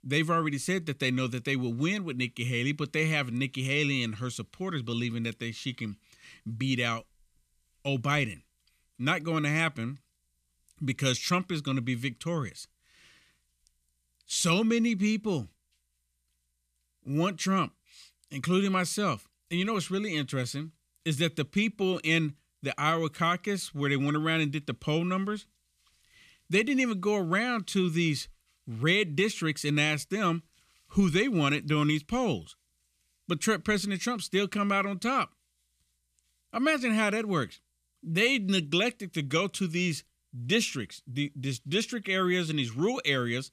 they've already said that they know that they will win with Nikki Haley, but they have Nikki Haley and her supporters believing that they she can beat out Obiden. Not going to happen because Trump is going to be victorious. So many people want Trump, including myself. And you know what's really interesting is that the people in the Iowa caucus, where they went around and did the poll numbers, they didn't even go around to these red districts and ask them who they wanted during these polls. But Trump, President Trump still come out on top. Imagine how that works. They neglected to go to these districts, these district areas, and these rural areas.